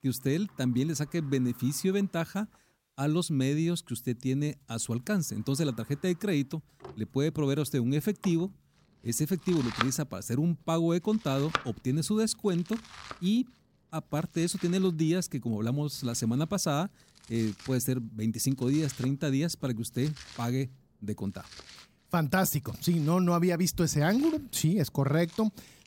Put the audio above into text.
usted también le saque beneficio y ventaja a los medios que usted tiene a su alcance. Entonces la tarjeta de crédito le puede proveer a usted un efectivo. Ese efectivo lo utiliza para hacer un pago de contado, obtiene su descuento y aparte de eso tiene los días que, como hablamos la semana pasada, eh, puede ser 25 días, 30 días para que usted pague de contado. Fantástico, sí, no, no había visto ese ángulo, sí, es correcto.